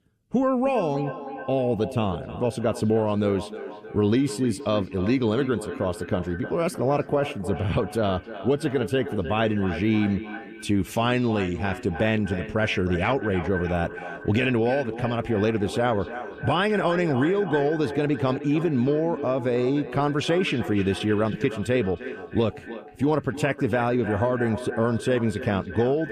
who are wrong all the time. We've also got some more on those releases of illegal immigrants across the country. People are asking a lot of questions about uh, what's it going to take for the Biden regime to finally have to bend to the pressure, the outrage over that. We'll get into all of it coming up here later this hour. Buying and owning real gold is going to become even more of a conversation for you this year around the kitchen table. Look. If you want to protect the value of your hard earned savings account, gold